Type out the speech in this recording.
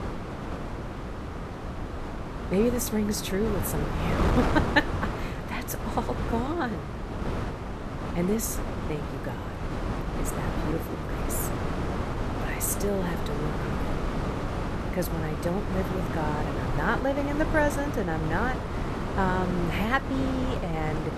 Maybe this rings true with some of you. That's all gone. And this, thank you God, is that beautiful grace. But I still have to work on it. Because when I don't live with God and I'm not living in the present and I'm not um happy and